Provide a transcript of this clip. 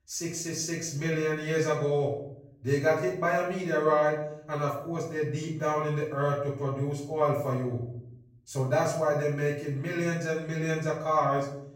66 million years ago. They got hit by a meteorite. And of course they're deep down in the earth to produce oil for you. So that's why they're making millions and millions of cars.